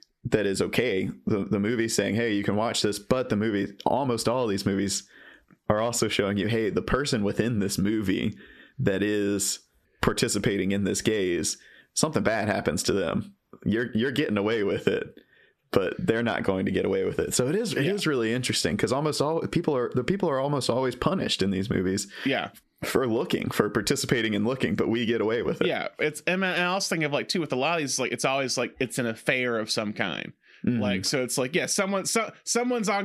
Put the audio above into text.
that is OK. The, the movie saying, hey, you can watch this. But the movie, almost all of these movies are also showing you, hey, the person within this movie that is participating in this gaze, something bad happens to them. You're, you're getting away with it, but they're not going to get away with it. So it is it yeah. is really interesting because almost all people are the people are almost always punished in these movies. Yeah. For looking, for participating in looking, but we get away with it. Yeah, it's and I was thinking of like too with a lot of these. It's like it's always like it's an affair of some kind. Mm. Like so, it's like yeah, someone so